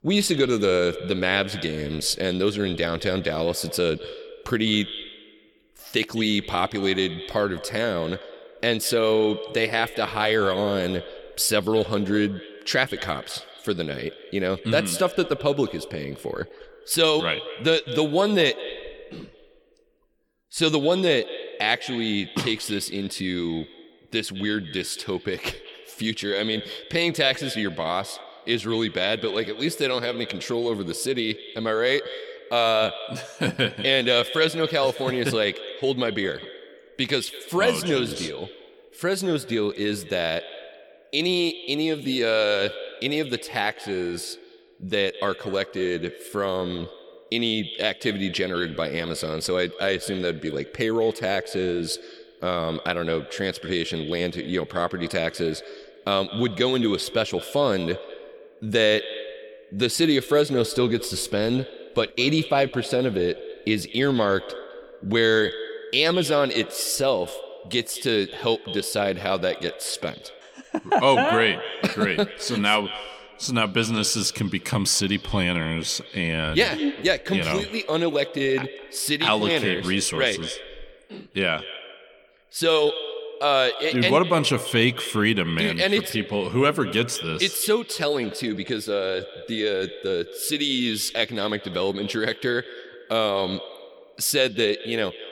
we used to go to the the Mavs games, and those are in downtown Dallas. It's a pretty thickly populated part of town, and so they have to hire on several hundred traffic cops for the night. You know, that's mm-hmm. stuff that the public is paying for. So right. the the one that so the one that actually takes this into this weird dystopic future—I mean, paying taxes to your boss is really bad, but like at least they don't have any control over the city, am I right? Uh, and uh, Fresno, California is like, hold my beer, because Fresno's oh, deal, Fresno's deal is that any any of the uh any of the taxes that are collected from any activity generated by amazon so i, I assume that would be like payroll taxes um, i don't know transportation land to, you know property taxes um, would go into a special fund that the city of fresno still gets to spend but 85% of it is earmarked where amazon itself gets to help decide how that gets spent oh great great so now so now businesses can become city planners and yeah, yeah, completely you know, unelected city allocate planners. resources. Right. Yeah. So, uh, it, dude, and, what a bunch of fake freedom, man! Dude, for people, whoever gets this, it's so telling too. Because uh, the uh, the city's economic development director um, said that you know